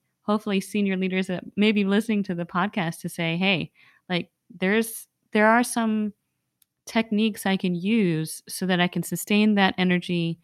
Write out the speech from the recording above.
hopefully senior leaders that may be listening to the podcast to say, "Hey, like there's there are some techniques I can use so that I can sustain that energy.